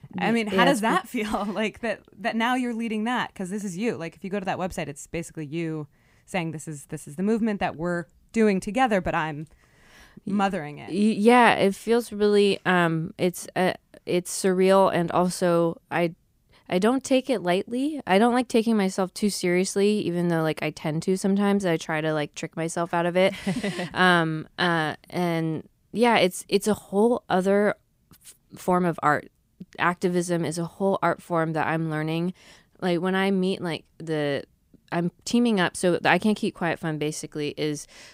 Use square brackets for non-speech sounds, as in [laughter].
i mean it's how does that feel like that that now you're leading that because this is you like if you go to that website it's basically you saying this is this is the movement that we're doing together but i'm mothering it yeah it feels really um it's uh, it's surreal and also i i don't take it lightly i don't like taking myself too seriously even though like i tend to sometimes i try to like trick myself out of it [laughs] um uh and yeah, it's it's a whole other f- form of art. Activism is a whole art form that I'm learning. Like when I meet like the i'm teaming up so the i can't keep quiet fun basically is